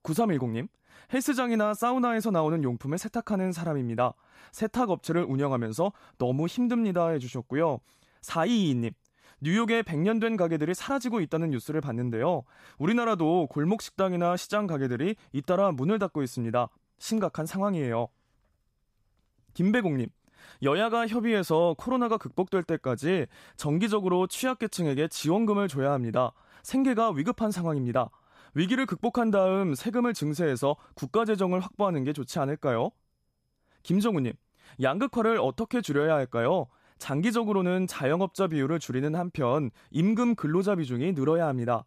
9310님, 헬스장이나 사우나에서 나오는 용품을 세탁하는 사람입니다. 세탁업체를 운영하면서 너무 힘듭니다. 해주셨고요. 422님, 뉴욕에 100년 된 가게들이 사라지고 있다는 뉴스를 봤는데요. 우리나라도 골목식당이나 시장 가게들이 잇따라 문을 닫고 있습니다. 심각한 상황이에요. 김배공님, 여야가 협의해서 코로나가 극복될 때까지 정기적으로 취약계층에게 지원금을 줘야 합니다. 생계가 위급한 상황입니다. 위기를 극복한 다음 세금을 증세해서 국가 재정을 확보하는 게 좋지 않을까요? 김정우님, 양극화를 어떻게 줄여야 할까요? 장기적으로는 자영업자 비율을 줄이는 한편 임금 근로자 비중이 늘어야 합니다.